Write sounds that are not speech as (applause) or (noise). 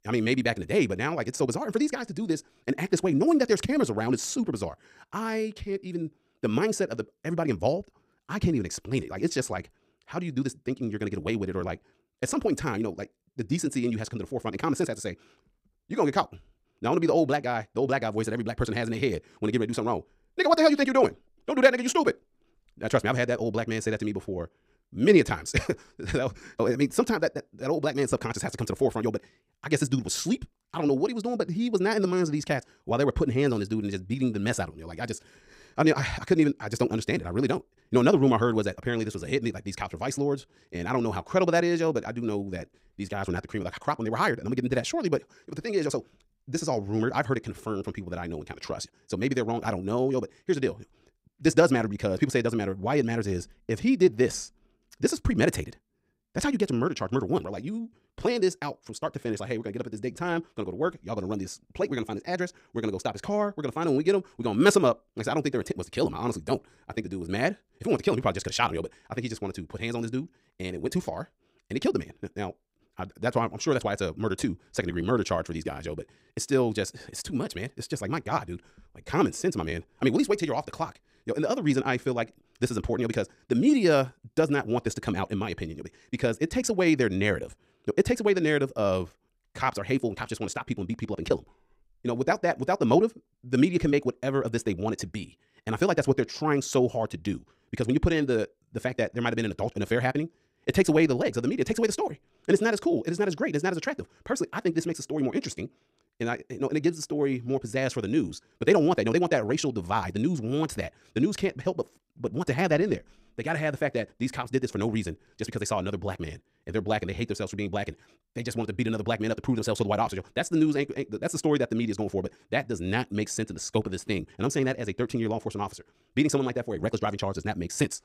I mean, maybe back in the day, but now like it's so bizarre. And for these guys to do this and act this way, knowing that there's cameras around is super bizarre. I can't even the mindset of the everybody involved i can't even explain it like it's just like how do you do this thinking you're gonna get away with it or like at some point in time you know like the decency in you has to come to the forefront and common sense has to say you're gonna get caught now i want to be the old black guy the old black guy voice that every black person has in their head when they get ready to do something wrong nigga what the hell you think you're doing don't do that nigga you stupid now trust me i've had that old black man say that to me before Many a times. (laughs) oh, you know, I mean, sometimes that that that old black man subconscious has to come to the forefront. Yo, but I guess this dude was sleep. I don't know what he was doing, but he was not in the minds of these cats while they were putting hands on this dude and just beating the mess out of him. You know, like I just I mean, I, I couldn't even I just don't understand it. I really don't. You know, another rumor I heard was that apparently this was a hit like these cops were vice lords and i don't know how credible that is yo but i do know that these guys were not the cream of the crop when they were hired and i'm gonna get into that shortly but but the thing is yo so this is all rumored i've heard it confirmed from people that i know and kind of trust so maybe they're wrong i don't know yo but here's the deal this does matter because people say it doesn't matter why it matters is if he did this this is premeditated that's how you get to murder charge murder one bro like you Plan this out from start to finish. Like, hey, we're going to get up at this date and time, going to go to work. Y'all going to run this plate. We're going to find his address. We're going to go stop his car. We're going to find him when we get him. We're going to mess him up. Like I said, I don't think their intent was to kill him. I honestly don't. I think the dude was mad. If he wanted to kill him, he probably just could have shot him, yo. But I think he just wanted to put hands on this dude and it went too far and it killed the man. Now, I, that's why I'm sure that's why it's a murder, too second degree murder charge for these guys yo but it's still just it's too much man it's just like my god dude like common sense my man i mean well, at least wait till you're off the clock yo and the other reason i feel like this is important you know because the media does not want this to come out in my opinion you be because it takes away their narrative you know it takes away the narrative of cops are hateful and cops just want to stop people and beat people up and kill them you know without that without the motive the media can make whatever of this they want it to be and i feel like that's what they're trying so hard to do because when you put in the the fact that there might have been an adult an affair happening it takes away the legs of the media it takes away the story and it's not as cool it is not as great it's not as attractive personally i think this makes the story more interesting and i you know and it gives the story more pizzazz for the news but they don't want that. No, they want that racial divide. The news wants that. The news can't help but but want to have that in there. They got to have the fact that these cops did this for no reason, just because they saw another black man and they're black and they hate themselves for being black. And they just wanted to beat another black man up to prove themselves. So the white officer, you know, that's the news. Ain't, ain't the, that's the story that the media is going for. But that does not make sense in the scope of this thing. And I'm saying that as a 13 year law enforcement officer. Beating someone like that for a reckless driving charge doesn't make sense.